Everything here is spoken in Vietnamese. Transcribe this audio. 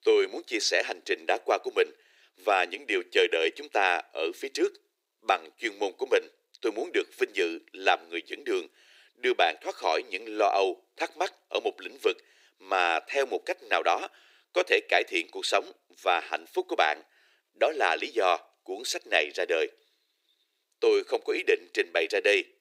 Tôi muốn chia sẻ hành trình đã qua của mình và những điều chờ đợi chúng ta ở phía trước. Bằng chuyên môn của mình, tôi muốn được vinh dự làm người dẫn đường, đưa bạn thoát khỏi những lo âu, thắc mắc ở một lĩnh vực mà theo một cách nào đó có thể cải thiện cuộc sống và hạnh phúc của bạn. Đó là lý do cuốn sách này ra đời. Tôi không có ý định trình bày ra đây